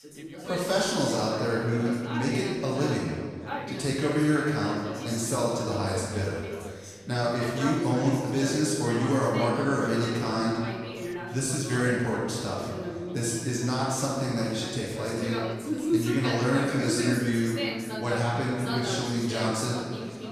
professionals out there who make it a living to take over your account and sell it to the highest bidder. Now, if you own a business or you are a marketer of any kind, this is very important stuff. This is not something that you should take lightly. And you're going to learn through this interview what happened with Shalene Johnson